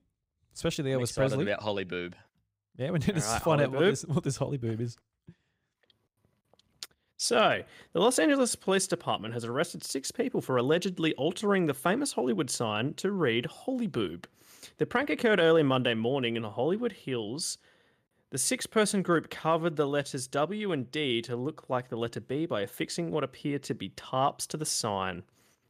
especially the Elvis Presley. about Holly Boob. Yeah, we need to right, find Holly out what this, what this Holly Boob is. So, the Los Angeles Police Department has arrested six people for allegedly altering the famous Hollywood sign to read Holy Boob. The prank occurred early Monday morning in the Hollywood Hills. The six person group covered the letters W and D to look like the letter B by affixing what appeared to be tarps to the sign,